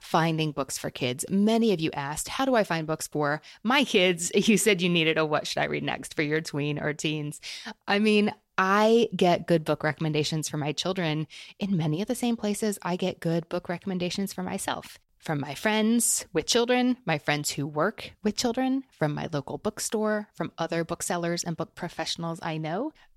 finding books for kids. Many of you asked, How do I find books for my kids? You said you needed a what should I read next for your tween or teens. I mean, I get good book recommendations for my children in many of the same places I get good book recommendations for myself from my friends with children, my friends who work with children, from my local bookstore, from other booksellers and book professionals I know.